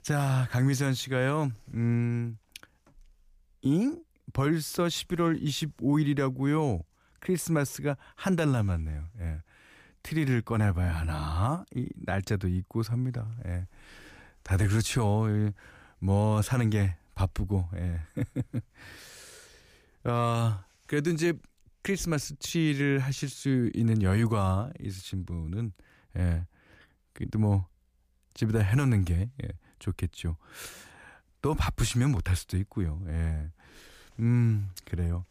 자, 강미선 씨가요. 음, 잉? 벌써 11월 25일이라고요. 크리스마스가 한달 남았네요. 예. 트리를 꺼내봐야 하나. 이 날짜도 잊고 삽니다. 예. 다들 그렇죠. 예. 뭐 사는 게 바쁘고. 예. 어, 그래도 이제... 크리스마스 트를 하실 수 있는 여유가 있으신 분은, 예, 그래도 뭐, 집에다 해놓는 게, 예, 좋겠죠. 또 바쁘시면 못할 수도 있고요, 예. 음, 그래요.